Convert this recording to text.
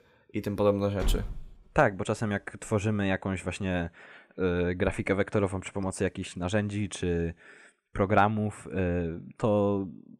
i tym podobne rzeczy. Tak, bo czasem, jak tworzymy jakąś właśnie grafikę wektorową przy pomocy jakichś narzędzi czy programów, to